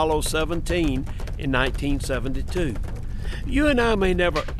17 in 1972. You and I may never